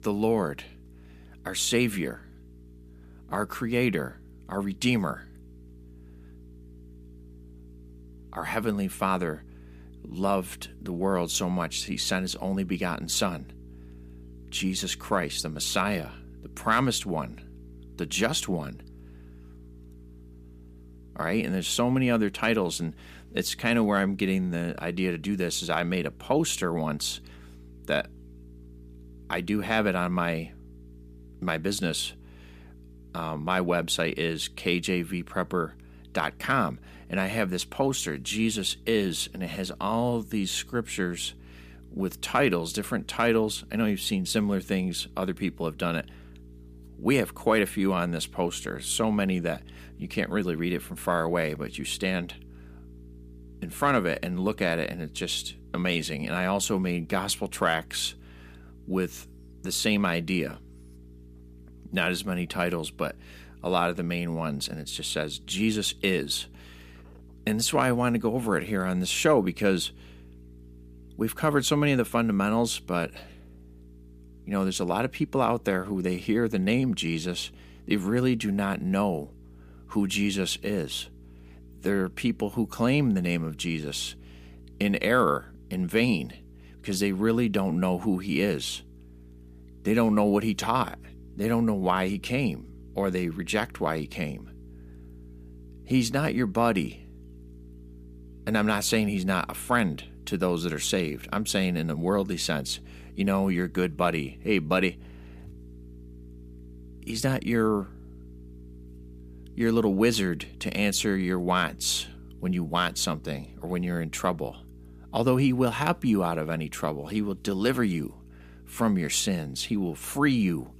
the lord our savior our creator our redeemer our heavenly father loved the world so much he sent his only begotten son jesus christ the messiah the promised one the just one all right and there's so many other titles and it's kind of where i'm getting the idea to do this is i made a poster once that I do have it on my my business. Uh, my website is kjvprepper.com. And I have this poster, Jesus is, and it has all of these scriptures with titles, different titles. I know you've seen similar things. Other people have done it. We have quite a few on this poster, so many that you can't really read it from far away, but you stand in front of it and look at it, and it's just amazing. And I also made gospel tracks. With the same idea, not as many titles, but a lot of the main ones, and it just says Jesus is, and that's why I want to go over it here on this show because we've covered so many of the fundamentals, but you know, there's a lot of people out there who they hear the name Jesus, they really do not know who Jesus is. There are people who claim the name of Jesus in error, in vain. Because they really don't know who he is, they don't know what he taught. they don't know why he came, or they reject why he came. He's not your buddy, and I'm not saying he's not a friend to those that are saved. I'm saying in a worldly sense, you know your good buddy, hey buddy, he's not your your little wizard to answer your wants when you want something or when you're in trouble. Although he will help you out of any trouble, he will deliver you from your sins, he will free you